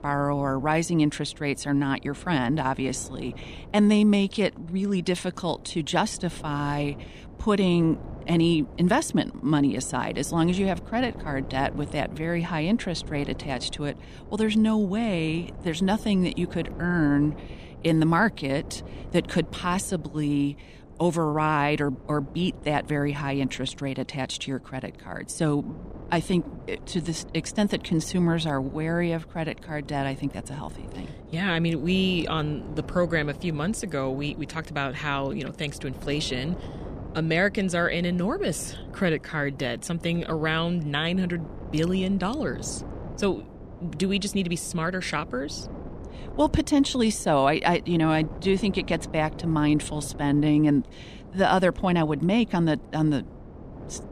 borrower, rising interest rates are not your friend, obviously, and they make it really difficult to justify putting. Any investment money aside, as long as you have credit card debt with that very high interest rate attached to it well there's no way there's nothing that you could earn in the market that could possibly override or or beat that very high interest rate attached to your credit card so I think to the extent that consumers are wary of credit card debt, I think that 's a healthy thing yeah, I mean we on the program a few months ago we, we talked about how you know thanks to inflation. Americans are in enormous credit card debt, something around nine hundred billion dollars. So, do we just need to be smarter shoppers? Well, potentially so. I, I, you know, I do think it gets back to mindful spending, and the other point I would make on the on the